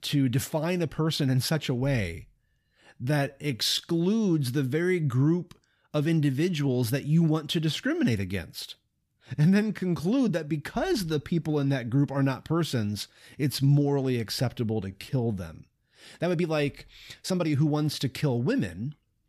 to define a person in such a way that excludes the very group of individuals that you want to discriminate against, and then conclude that because the people in that group are not persons, it's morally acceptable to kill them. That would be like somebody who wants to kill women